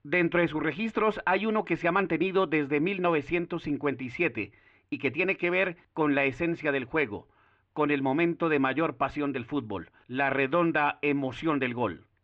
Dentro de sus registros hay uno que se ha mantenido desde 1957 y que tiene que ver con la esencia del juego, con el momento de mayor pasión del fútbol, la redonda emoción del gol.